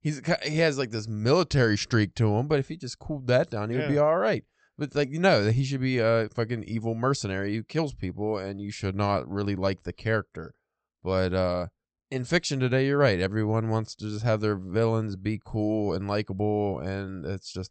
he's he has like this military streak to him. But if he just cooled that down, he yeah. would be all right. But like you know, he should be a fucking evil mercenary who kills people, and you should not really like the character. But. uh in fiction today you're right everyone wants to just have their villains be cool and likable and it's just